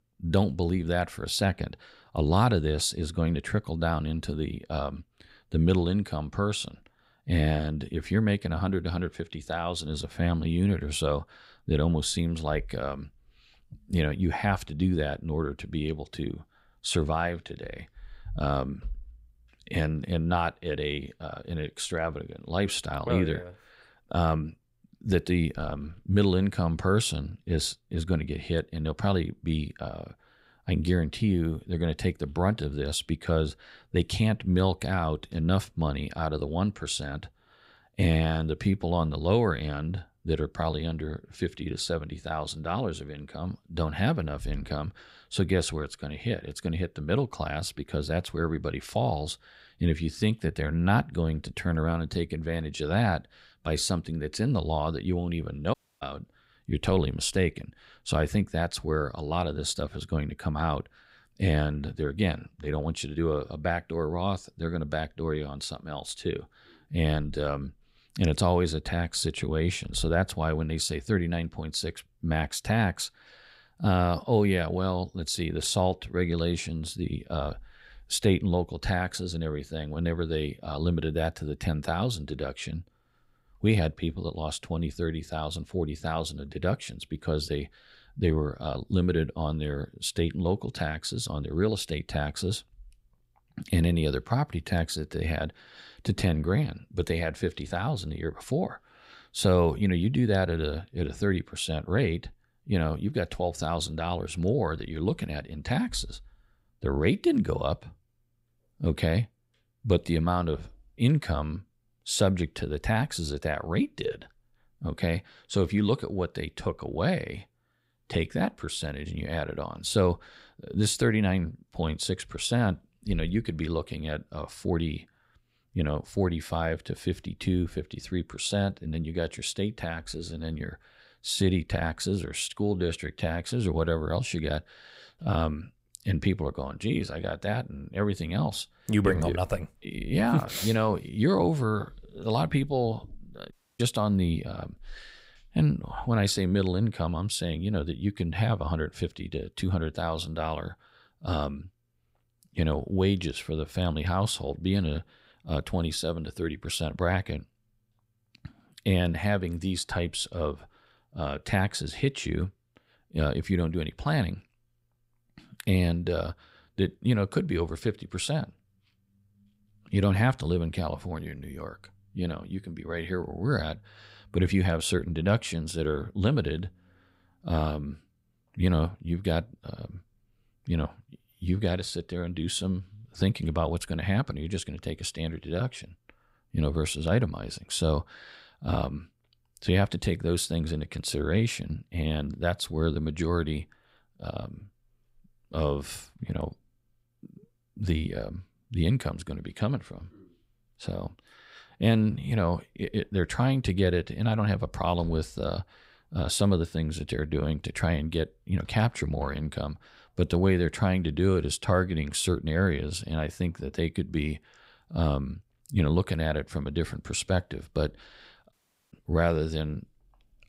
don't believe that for a second. A lot of this is going to trickle down into the, um, the middle income person. And if you're making a $100, to 150 thousand as a family unit or so that almost seems like um, you know you have to do that in order to be able to survive today um, and and not at a uh, an extravagant lifestyle well, either yeah. um, that the um, middle income person is is going to get hit and they'll probably be uh, I guarantee you they're going to take the brunt of this because they can't milk out enough money out of the 1% and the people on the lower end that are probably under $50 to $70,000 of income don't have enough income so guess where it's going to hit it's going to hit the middle class because that's where everybody falls and if you think that they're not going to turn around and take advantage of that by something that's in the law that you won't even know about you're totally mistaken. So, I think that's where a lot of this stuff is going to come out. And there again, they don't want you to do a, a backdoor Roth. They're going to backdoor you on something else too. And, um, and it's always a tax situation. So, that's why when they say 39.6 max tax, uh, oh, yeah, well, let's see, the SALT regulations, the uh, state and local taxes and everything, whenever they uh, limited that to the 10,000 deduction. We had people that lost twenty, thirty thousand, forty thousand of deductions because they they were uh, limited on their state and local taxes, on their real estate taxes, and any other property tax that they had to ten grand. But they had fifty thousand the year before. So you know you do that at a at a thirty percent rate. You know you've got twelve thousand dollars more that you're looking at in taxes. The rate didn't go up, okay, but the amount of income subject to the taxes at that, that rate did. Okay. So if you look at what they took away, take that percentage and you add it on. So this 39.6%, you know, you could be looking at a 40, you know, 45 to 52, 53%. And then you got your state taxes and then your city taxes or school district taxes or whatever else you got. Um, and people are going, geez, I got that and everything else. You bring you, up nothing. Yeah, you know, you're over a lot of people. just on the um, and when I say middle income, I'm saying you know that you can have hundred fifty to two hundred thousand um, dollar, you know, wages for the family household, be in a twenty uh, seven to thirty percent bracket, and having these types of uh, taxes hit you uh, if you don't do any planning. And uh, that, you know, it could be over fifty percent. You don't have to live in California or New York. You know, you can be right here where we're at. But if you have certain deductions that are limited, um, you know, you've got um, you know, you've got to sit there and do some thinking about what's gonna happen. You're just gonna take a standard deduction, you know, versus itemizing. So, um, so you have to take those things into consideration and that's where the majority um of, you know, the um the income's going to be coming from. So, and you know, it, it, they're trying to get it and I don't have a problem with uh, uh some of the things that they're doing to try and get, you know, capture more income, but the way they're trying to do it is targeting certain areas and I think that they could be um, you know, looking at it from a different perspective, but rather than